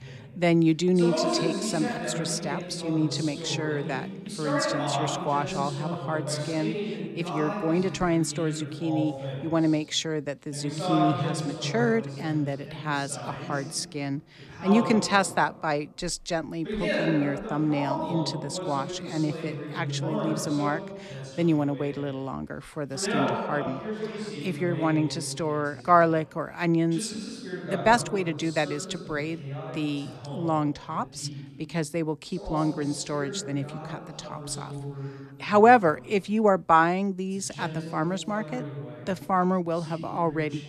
then you do need to take some extra steps. You need to make sure that, for instance, your squash all have a hard skin. If you're going to try and store zucchini, you want to make sure that the zucchini has matured and that it has a hard skin. And you can test that by just gently poking your thumbnail into the squash. And if it actually leaves a mark, then you want to wait a little longer for the skin to harden. If you're wanting to store garlic or onions, the best way to do that is to braid. The long tops because they will keep longer in storage than if you cut the tops off. However, if you are buying these at the farmer's market, the farmer will have already